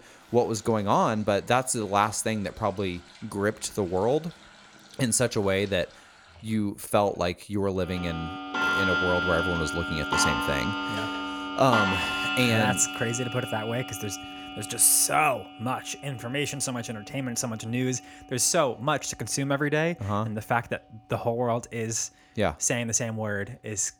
what was going on. But that's the last thing that probably gripped the world in such a way that. You felt like you were living in in a world where everyone was looking at the same thing. Yeah, um, and, and that's crazy to put it that way because there's there's just so much information, so much entertainment, so much news. There's so much to consume every day, uh-huh. and the fact that the whole world is yeah saying the same word is